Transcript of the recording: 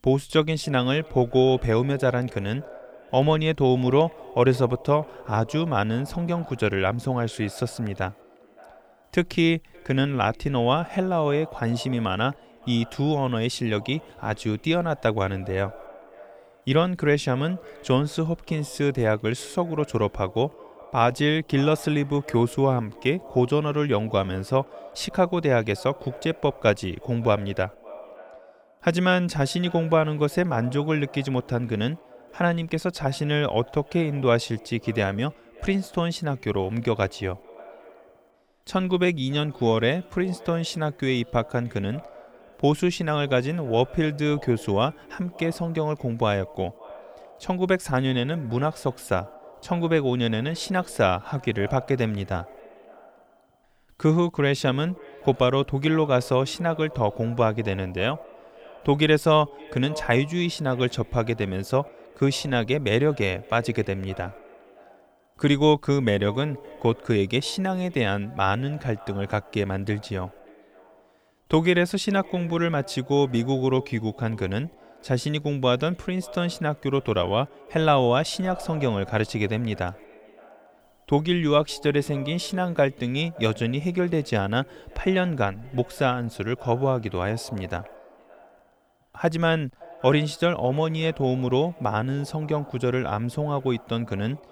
보수적인 신앙을 보고 배우며 자란 그는 어머니의 도움으로 어려서부터 아주 많은 성경 구절을 암송할 수 있었습니다. 특히 그는 라틴어와 헬라어에 관심이 많아 이두 언어의 실력이 아주 뛰어났다고 하는데요. 이런 그레샴은 존스 홉킨스 대학을 수석으로 졸업하고 바질 길러슬리브 교수와 함께 고전어를 연구하면서 시카고 대학에서 국제법까지 공부합니다. 하지만 자신이 공부하는 것에 만족을 느끼지 못한 그는 하나님께서 자신을 어떻게 인도하실지 기대하며 프린스톤 신학교로 옮겨가지요. 1902년 9월에 프린스톤 신학교에 입학한 그는 보수 신학을 가진 워필드 교수와 함께 성경을 공부하였고, 1904년에는 문학 석사, 1905년에는 신학사 학위를 받게 됩니다. 그후 그레샴은 곧바로 독일로 가서 신학을 더 공부하게 되는데요. 독일에서 그는 자유주의 신학을 접하게 되면서 그 신학의 매력에 빠지게 됩니다. 그리고 그 매력은 곧 그에게 신앙에 대한 많은 갈등을 갖게 만들지요. 독일에서 신학 공부를 마치고 미국으로 귀국한 그는 자신이 공부하던 프린스턴 신학교로 돌아와 헬라어와 신약 성경을 가르치게 됩니다. 독일 유학 시절에 생긴 신앙 갈등이 여전히 해결되지 않아 8년간 목사 안수를 거부하기도 하였습니다. 하지만 어린 시절 어머니의 도움으로 많은 성경 구절을 암송하고 있던 그는